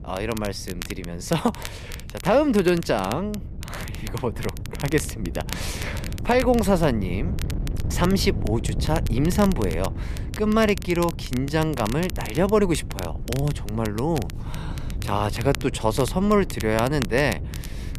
어, 이런 말씀 드리면서 자, 다음 도전장 읽어보도록 하겠습니다. 8 0 4사님 35주차 임산부예요. 끝말잇기로 긴장감을 날려버리고 싶어요. 오 정말로. 자 제가 또 져서 선물을 드려야 하는데